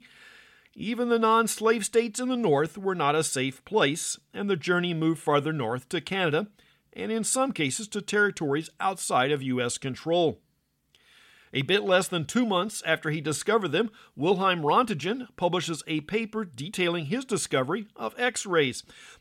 even the non slave states in the north were not a safe place, and the journey moved farther north to Canada and, in some cases, to territories outside of U.S. control a bit less than two months after he discovered them wilhelm rontgen publishes a paper detailing his discovery of x-rays